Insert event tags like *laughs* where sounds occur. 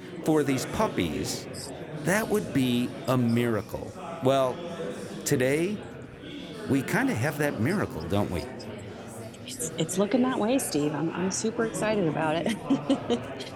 For these puppies, that would be a miracle. Well, today, we kind of have that miracle, don't we? It's, it's looking that way, Steve. I'm, I'm super excited about it. *laughs*